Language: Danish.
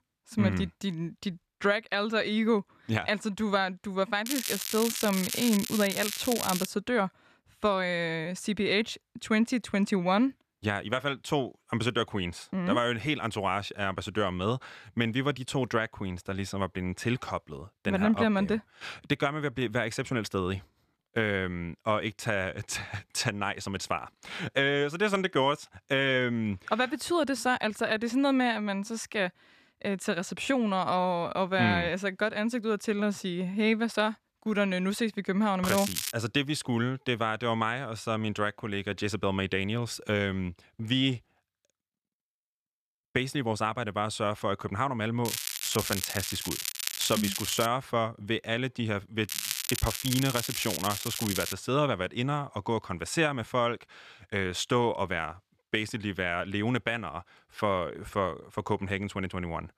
som mm. er dit, din, dit, drag alter ego. Ja. Altså, du var, du var faktisk et sted som en ud af alt to ambassadører for øh, CPH 2021. Ja, i hvert fald to ambassadør-queens. Mm-hmm. Der var jo en hel entourage af ambassadører med, men vi var de to drag-queens, der ligesom var blevet tilkoblet. Den Hvordan her bliver oplæve. man det? Det gør man ved at være exceptionelt stedig, øh, og ikke tage t- t- t- nej som et svar. Æ, så det er sådan, det går også. Æm... Og hvad betyder det så? Altså, er det sådan noget med, at man så skal øh, til receptioner og, og være mm. altså, godt ansigt ud og til og sige, hey, hvad så? gutterne, nu ses vi i København om Præcis. Over. Altså det vi skulle, det var, det var mig og så min dragkollega Jezebel May Daniels. Øhm, vi vi, basically vores arbejde var at sørge for, at København og Malmø så fantastisk ud. Så mm. vi skulle sørge for, ved alle de her, ved et par fine receptioner, så skulle vi være til stede og være været indre og gå og konversere med folk. Øh, stå og være basically være levende banner for, for for Copenhagen